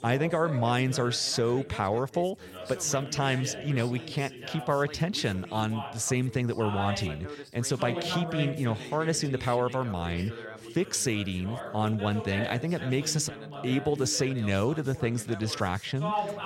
I think our minds are so powerful, but sometimes you know we can't keep our attention on the same thing that we're wanting. And so, by keeping you know harnessing the power of our mind, fixating on one thing, I think it makes us able to say no to the things, the distraction.